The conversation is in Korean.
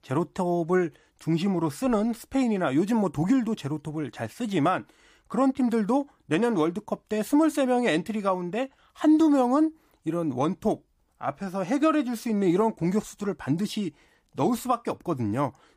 제로톱을 중심으로 쓰는 스페인이나 요즘 뭐 독일도 제로톱을 잘 쓰지만 그런 팀들도 내년 월드컵 때 23명의 엔트리 가운데 한두 명은 이런 원톱 앞에서 해결해줄 수 있는 이런 공격수들을 반드시 넣을 수 밖에 없거든요.